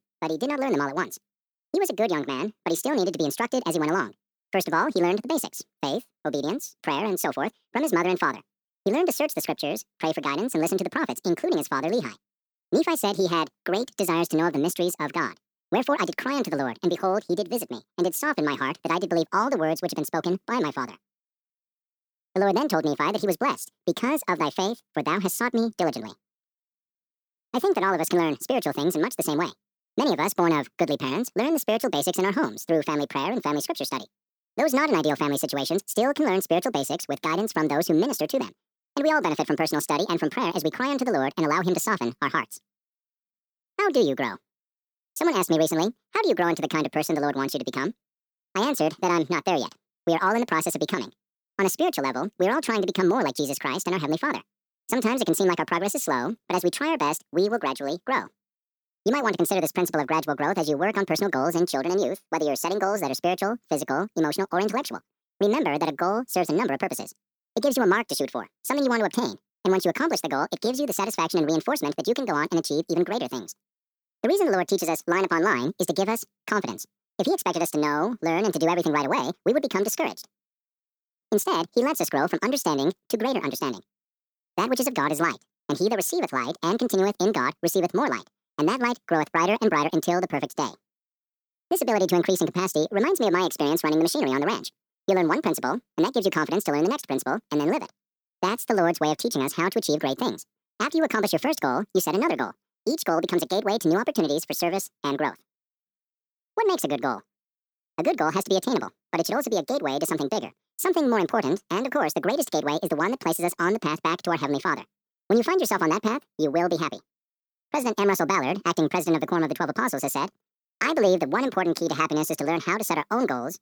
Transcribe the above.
but he did not learn them all at once. He was a good young man, but he still needed to be instructed as he went along. First of all, he learned the basics faith, obedience, prayer, and so forth, from his mother and father. He learned to search the scriptures, pray for guidance, and listen to the prophets, including his father Lehi. Nephi said he had great desires to know of the mysteries of God. Wherefore I did cry unto the Lord, and behold, he did visit me, and did soften my heart that I did believe all the words which have been spoken by my father the Lord then told Nephi that he was blessed because of thy faith, for thou hast sought me diligently. I think that all of us can learn spiritual things in much the same way. Many of us, born of goodly parents, learn the spiritual basics in our homes through family prayer and family scripture study. Those not in ideal family situations still can learn spiritual basics with guidance from those who minister to them. And we all benefit from personal study and from prayer as we cry unto the Lord and allow Him to soften our hearts. How do you grow? Someone asked me recently, How do you grow into the kind of person the Lord wants you to become? I answered that I'm not there yet. We are all in the process of becoming. On a spiritual level, we are all trying to become more like Jesus Christ and our Heavenly Father. Sometimes it can seem like our progress is slow. But as we try our best, we will gradually grow. You might want to consider this principle of gradual growth as you work on personal goals in children and youth, whether you're setting goals that are spiritual, physical, emotional, or intellectual. Remember that a goal serves a number of purposes. It gives you a mark to shoot for, something you want to obtain, and once you accomplish the goal, it gives you the satisfaction and reinforcement that you can go on and achieve even greater things. The reason the Lord teaches us line upon line is to give us confidence. If He expected us to know, learn, and to do everything right away, we would become discouraged. Instead, He lets us grow from understanding to greater understanding. That which is of God is light, and he that receiveth light and continueth in God receiveth more light, and that light groweth brighter and brighter until the perfect day. This ability to increase in capacity reminds me of my experience running the machinery on the ranch. You learn one principle, and that gives you confidence to learn the next principle, and then live it. That's the Lord's way of teaching us how to achieve great things. After you accomplish your first goal, you set another goal. Each goal becomes a gateway to new opportunities for service and growth. What makes a good goal? A good goal has to be attainable. But it should also be a gateway to something bigger, something more important, and of course, the greatest gateway is the one that places us on the path back to our Heavenly Father. When you find yourself on that path, you will be happy. President M. Russell Ballard, acting president of the Quorum of the Twelve Apostles, has said I believe that one important key to happiness is to learn how to set our own goals